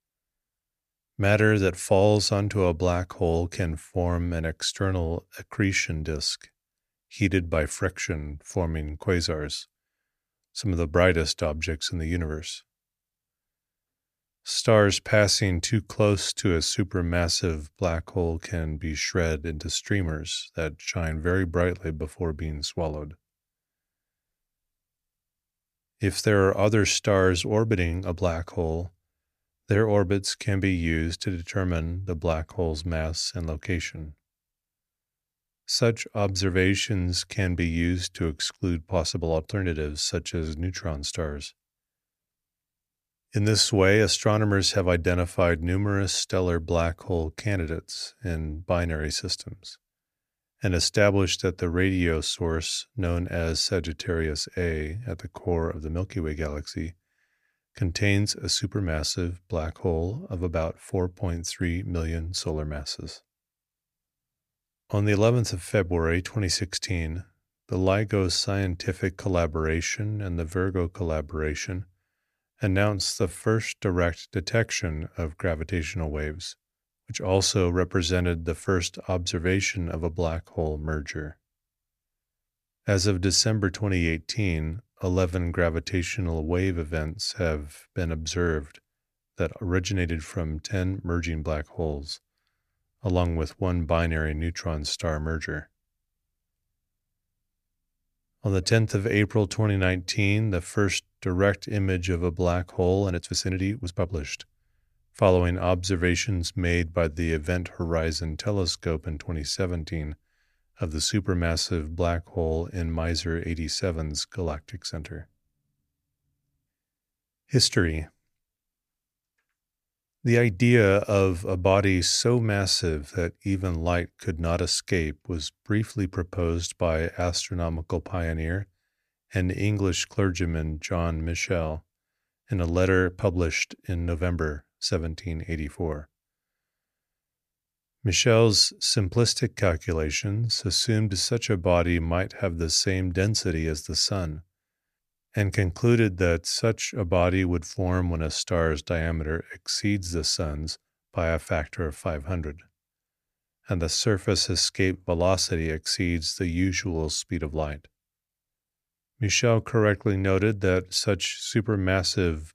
Matter that falls onto a black hole can form an external accretion disk, heated by friction, forming quasars. Some of the brightest objects in the universe. Stars passing too close to a supermassive black hole can be shred into streamers that shine very brightly before being swallowed. If there are other stars orbiting a black hole, their orbits can be used to determine the black hole's mass and location. Such observations can be used to exclude possible alternatives such as neutron stars. In this way, astronomers have identified numerous stellar black hole candidates in binary systems and established that the radio source known as Sagittarius A at the core of the Milky Way galaxy contains a supermassive black hole of about 4.3 million solar masses. On the 11th of February 2016, the LIGO Scientific Collaboration and the Virgo Collaboration announced the first direct detection of gravitational waves, which also represented the first observation of a black hole merger. As of December 2018, 11 gravitational wave events have been observed that originated from 10 merging black holes along with one binary neutron star merger. on the 10th of april 2019, the first direct image of a black hole and its vicinity was published, following observations made by the event horizon telescope in 2017 of the supermassive black hole in miser 87's galactic center. history. The idea of a body so massive that even light could not escape was briefly proposed by astronomical pioneer and English clergyman John Michel in a letter published in November 1784. Michel's simplistic calculations assumed such a body might have the same density as the sun. And concluded that such a body would form when a star's diameter exceeds the sun's by a factor of 500, and the surface escape velocity exceeds the usual speed of light. Michel correctly noted that such supermassive